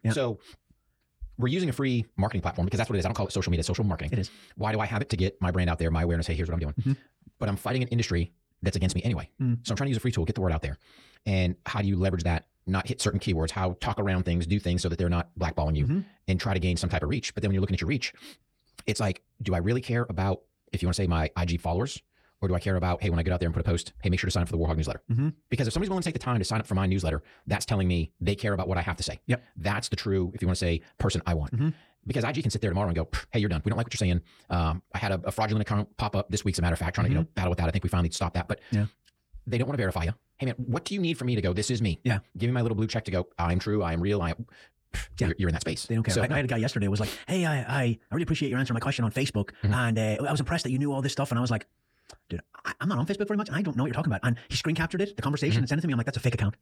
Yeah. So we're using a free marketing platform because that's what it is. I don't call it social media, it's social marketing. It is. Why do I have it to get my brand out there, my awareness? Hey, here's what I'm doing. Mm-hmm. But I'm fighting an industry that's against me anyway. Mm-hmm. So I'm trying to use a free tool, get the word out there. And how do you leverage that, not hit certain keywords? How talk around things, do things so that they're not blackballing you mm-hmm. and try to gain some type of reach. But then when you're looking at your reach, it's like, do I really care about, if you want to say my IG followers? Or do I care about hey when I get out there and put a post hey make sure to sign up for the Warhog newsletter mm-hmm. because if somebody's willing to take the time to sign up for my newsletter that's telling me they care about what I have to say Yep. that's the true if you want to say person I want mm-hmm. because IG can sit there tomorrow and go hey you're done we don't like what you're saying um, I had a, a fraudulent account pop up this week as a matter of fact trying mm-hmm. to you know battle with that I think we finally stopped that but yeah they don't want to verify you. Hey man, what do you need for me to go? This is me. Yeah, give me my little blue check to go. I am true. I am real. I am. Yeah, well, you're, you're in that space. They don't care. So I, no. I had a guy yesterday who was like, "Hey, I, I I really appreciate your answering my question on Facebook, mm-hmm. and uh, I was impressed that you knew all this stuff." And I was like. I'm not on Facebook very much. I don't know what you're talking about. And he screen captured it, the conversation, mm-hmm. and sent it to me. I'm like, that's a fake account.